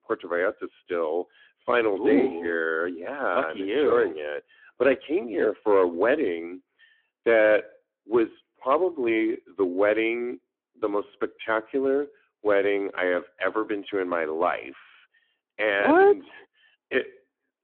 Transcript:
Puerto Vallarta still. Final Ooh, day here. Yeah, Lucky I'm enjoying you. it. But I came here for a wedding that was probably the wedding, the most spectacular wedding I have ever been to in my life, and what? it